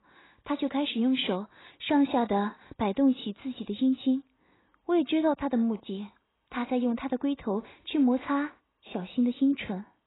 ，他就开始用手上下的摆动起自己的阴茎。我也知道他的目的，他在用他的龟头去摩擦。小新的阴唇